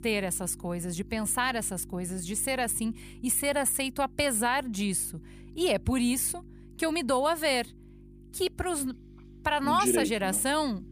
ter essas coisas, de pensar essas coisas, de ser assim e ser aceito apesar disso. E é por isso que eu me dou a ver. Que para os. Para um nossa direito, geração